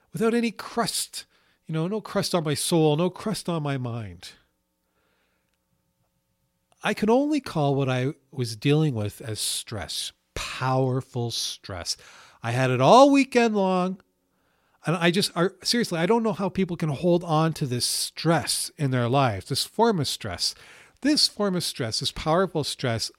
without any crust, you know, no crust on my soul, no crust on my mind. I could only call what I was dealing with as stress, powerful stress. I had it all weekend long. And I just are seriously, I don't know how people can hold on to this stress in their lives, this form of stress. This form of stress, this powerful stress,